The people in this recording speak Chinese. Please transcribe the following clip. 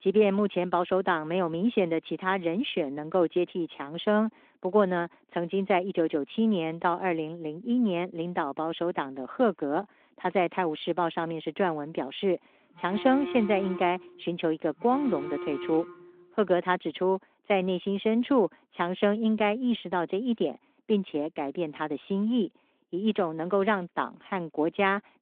即便目前保守党没有明显的其他人选能够接替强生，不过呢，曾经在1997年到2001年领导保守党的赫格，他在《泰晤士报》上面是撰文表示。强生现在应该寻求一个光荣的退出。赫格他指出，在内心深处，强生应该意识到这一点，并且改变他的心意，以一种能够让党和国家